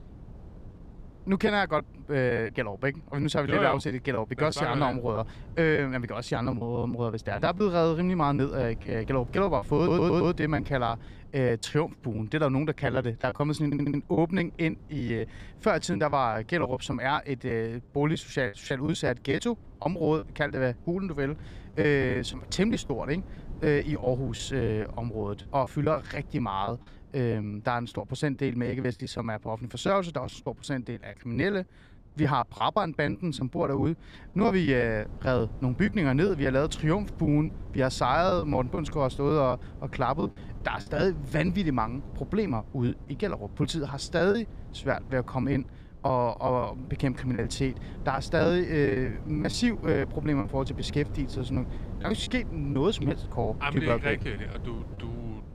nu kender jeg godt øh, Gellerup, ikke? Og nu har vi jo, lidt jo. Gellerup. Vi, ja, kan også andre. Områder. Øh, men vi kan også se andre områder. vi kan også se andre områder, hvis det er. Mm. Der er blevet reddet rimelig meget ned af Gellerup. Gellerup har fået det, man kalder øh, triumfbuen. Det der er der jo nogen, der kalder det. Der er kommet sådan en åbning ind i... Øh. før i tiden, der var Gellerup, som er et øh, boligsocialt udsat ghetto-område. Kald det hvad hulen, du vil. Øh, som er temmelig stort, ikke? Øh, i Aarhus-området, øh, og fylder rigtig meget. Øh, der er en stor procentdel med æggevestlige, som er på offentlig forsørgelse. Der er også en stor procentdel af kriminelle, vi har Brabant-banden, som bor derude. Nu har vi øh, revet nogle bygninger ned. Vi har lavet triumfbuen. Vi har sejret. Morten Bundsgaard har stået og, og klappet. Der er stadig vanvittigt mange problemer ude i Gellerup. Politiet har stadig svært ved at komme ind og, og bekæmpe kriminalitet. Der er stadig øh, massiv øh, problemer i forhold til beskæftigelse og sådan noget. Der er jo sket noget som helst, Kåre, ja, men det er ikke rigtigt, Og du... du